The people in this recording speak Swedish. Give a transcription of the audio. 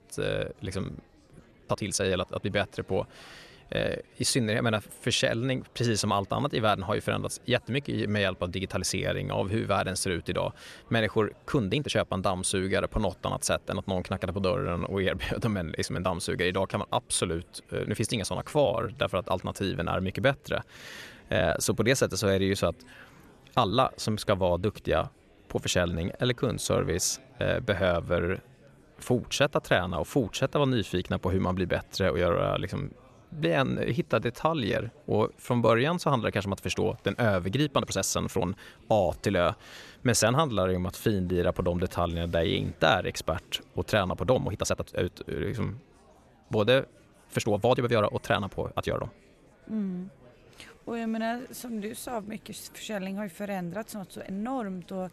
eh, liksom, ta till sig eller att, att bli bättre på. Eh, I synnerhet jag menar försäljning, precis som allt annat i världen, har ju förändrats jättemycket med hjälp av digitalisering av hur världen ser ut idag. Människor kunde inte köpa en dammsugare på något annat sätt än att någon knackade på dörren och erbjöd dem en, liksom en dammsugare. Idag kan man absolut... Eh, nu finns det inga sådana kvar därför att alternativen är mycket bättre. Eh, så på det sättet så är det ju så att alla som ska vara duktiga på försäljning eller kundservice eh, behöver fortsätta träna och fortsätta vara nyfikna på hur man blir bättre och göra, liksom, bli en, hitta detaljer. Och från början så handlar det kanske om att förstå den övergripande processen från A till Ö. Men sen handlar det om att finlira på de detaljerna där jag inte är expert och träna på dem och hitta sätt att liksom, både förstå vad jag behöver göra och träna på att göra dem. Mm. Och jag menar, som du sa, mycket försäljning har ju förändrats så enormt. Och